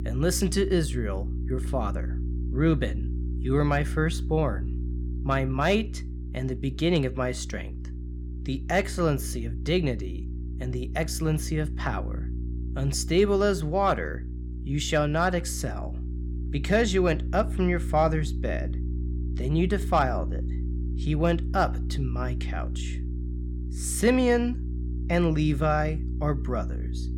and listen to Israel your father Reuben, you are my firstborn, my might and the beginning of my strength, the excellency of dignity and the excellency of power. Unstable as water, you shall not excel. Because you went up from your father's bed, then you defiled it. He went up to my couch. Simeon and Levi are brothers.